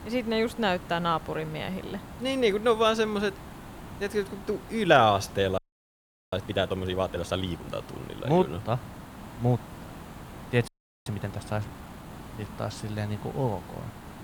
Ja sitten ne just näyttää naapurimiehille. Niin, niin ne on vaan semmoiset, tiedätkö, kun yläasteella pitää tuommoisia vaatteita jossain liikuntatunnilla. Mutta, juna. mutta, tiedätkö, miten tästä saisi sitten taas silleen niin kuin ok?